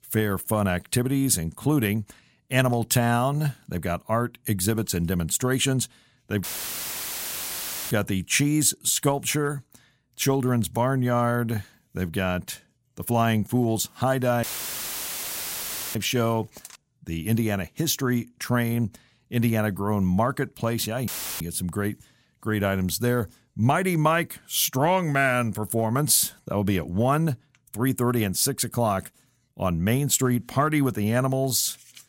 fair fun activities including Animal Town. They've got art exhibits and demonstrations. They've got the cheese sculpture, children's barnyard. They've got the Flying Fools high dive show, the Indiana History Train, Indiana Grown Marketplace. Yeah, you can get some great great items there. Mighty Mike Strongman performance. That will be at 1, 3 30, and 6 o'clock on Main Street. Party with the animals